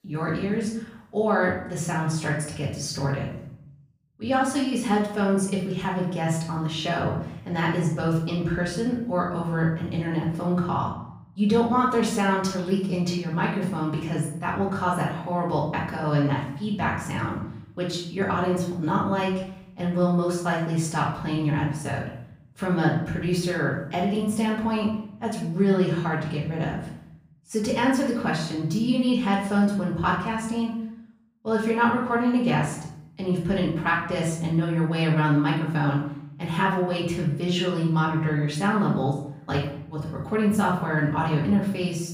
your ears or the sound starts to get distorted. We also use headphones if we have a guest on the show, and that is both in person or over an internet phone call. You don't want their sound to leak into your microphone because that will cause that horrible echo and that feedback sound, which your audience will not like and will most likely stop playing your episode. From a producer or editing standpoint, that's really hard to get rid of. So, to answer the question, do you need headphones when podcasting? Well, if you're not recording a guest, and you've put in practice and know your way around the microphone and have a way to visually monitor your sound levels, like with a recording software, an audio interface,